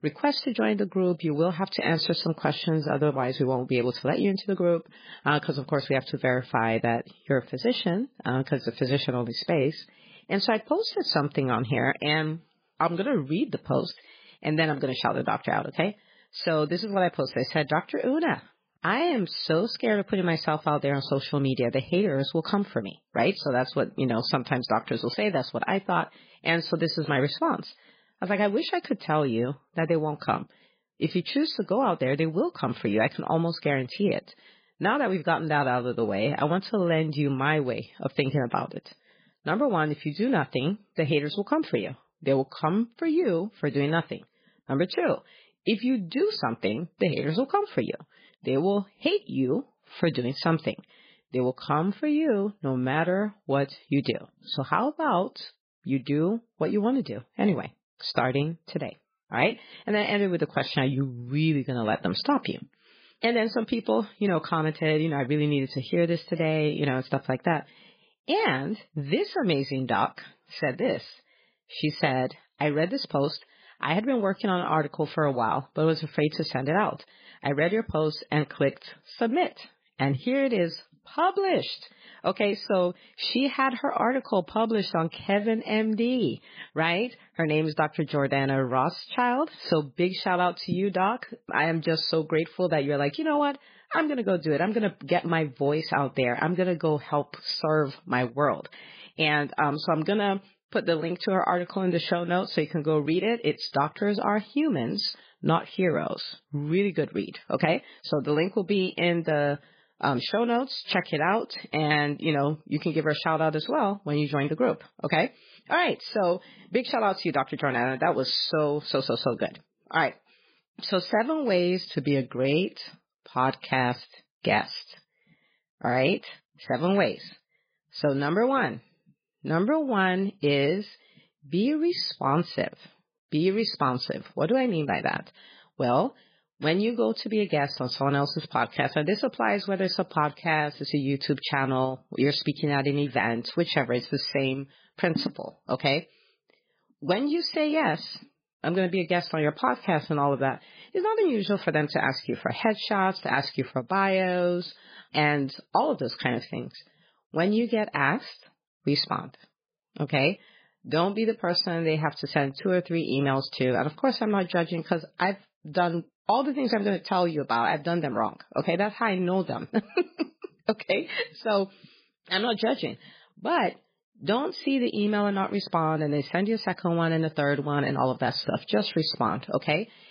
request to join the group. You will have to answer some questions; otherwise, we won't be able to let you into the group because, uh, of course, we have to verify that you're a physician because uh, the physician only space. And so, I posted something on here, and I'm going to read the post, and then I'm going to shout the doctor out. Okay, so this is what I posted. I said, "Doctor Una." I am so scared of putting myself out there on social media, the haters will come for me, right? So that's what, you know, sometimes doctors will say, that's what I thought. And so this is my response. I was like, I wish I could tell you that they won't come. If you choose to go out there, they will come for you. I can almost guarantee it. Now that we've gotten that out of the way, I want to lend you my way of thinking about it. Number one, if you do nothing, the haters will come for you. They will come for you for doing nothing. Number two, if you do something, the haters will come for you. They will hate you for doing something. They will come for you no matter what you do. So how about you do what you want to do? Anyway, starting today, all right? And then I ended with the question, are you really going to let them stop you? And then some people, you know, commented, you know, I really needed to hear this today, you know, and stuff like that. And this amazing doc said this. She said, I read this post I had been working on an article for a while, but was afraid to send it out. I read your post and clicked submit. And here it is published. Okay. So she had her article published on Kevin MD, right? Her name is Dr. Jordana Rothschild. So big shout out to you, doc. I am just so grateful that you're like, you know what? I'm going to go do it. I'm going to get my voice out there. I'm going to go help serve my world. And, um, so I'm going to. Put the link to her article in the show notes so you can go read it. It's doctors are humans, not heroes. Really good read. Okay. So the link will be in the um, show notes. Check it out. And, you know, you can give her a shout out as well when you join the group. Okay. All right. So big shout out to you, Dr. Jornana. That was so, so, so, so good. All right. So seven ways to be a great podcast guest. All right. Seven ways. So number one. Number one is be responsive. Be responsive. What do I mean by that? Well, when you go to be a guest on someone else's podcast, and this applies whether it's a podcast, it's a YouTube channel, you're speaking at an event, whichever, it's the same principle. Okay. When you say, Yes, I'm going to be a guest on your podcast and all of that, it's not unusual for them to ask you for headshots, to ask you for bios, and all of those kind of things. When you get asked, Respond. Okay. Don't be the person they have to send two or three emails to. And of course, I'm not judging because I've done all the things I'm going to tell you about, I've done them wrong. Okay. That's how I know them. okay. So I'm not judging. But don't see the email and not respond and they send you a second one and a third one and all of that stuff. Just respond. Okay.